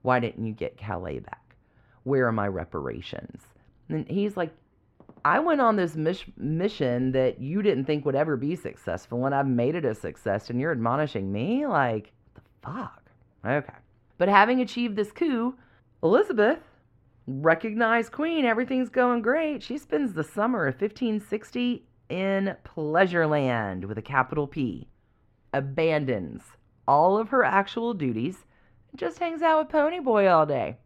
Why didn't you get Calais back? Where are my reparations? And he's like, I went on this mission that you didn't think would ever be successful, and I've made it a success, and you're admonishing me? Like, Fuck. Okay. But having achieved this coup, Elizabeth, recognized queen, everything's going great. She spends the summer of 1560 in Pleasureland with a capital P. Abandons all of her actual duties and just hangs out with Ponyboy all day.